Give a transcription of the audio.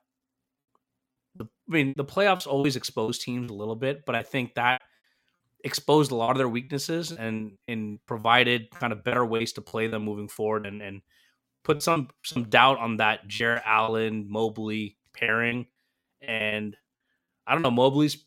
the I mean the playoffs always expose teams a little bit but I think that exposed a lot of their weaknesses and and provided kind of better ways to play them moving forward and and put some some doubt on that jerr Allen Mobley pairing and I don't know Mobley's